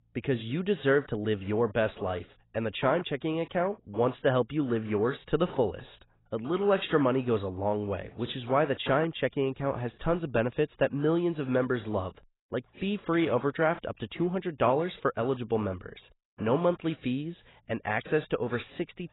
because you deserve to live your best life, and the Chime Checking Account wants to help you live yours to the fullest. A little extra money goes a long way, which is why the Chime Checking Account has tons of benefits that millions of members love, like fee free overdraft up to $200 for eligible members, no monthly fees, and access to over